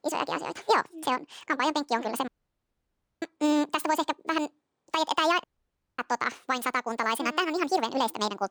isojakin asioita. Joo. Mm-hmm. Se on. Kampaajan penkki on mm-hmm. kyllä semmoinen mm, tästä voisi ehkä vähän... Tai että et, et pitää tota vain satakuntalaisina. Mm-hmm. Tämähän on ihan hirveän yleistä meidän